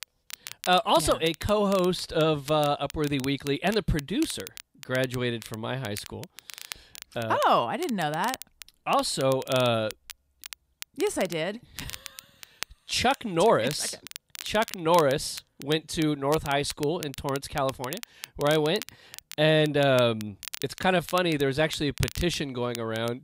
Uh, also, yeah. a co-host of uh, Upworthy Weekly and the producer graduated from my high school. Uh, oh, I didn't know that. Also, uh, yes, I did. Chuck Norris. Okay. Chuck Norris went to North High School in Torrance, California, where I went. And um, it's kind of funny. There's actually a petition going around